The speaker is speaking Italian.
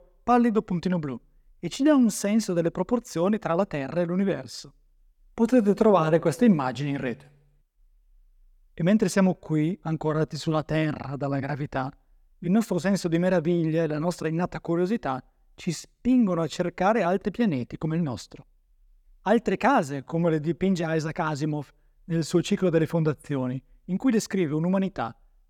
pallido puntino blu, e ci dà un senso delle proporzioni tra la Terra e l'universo. Potete trovare queste immagini in rete. E mentre siamo qui, ancorati sulla Terra dalla gravità, il nostro senso di meraviglia e la nostra innata curiosità ci spingono a cercare altri pianeti come il nostro. Altre case, come le dipinge Isaac Asimov nel suo Ciclo delle Fondazioni, in cui descrive un'umanità: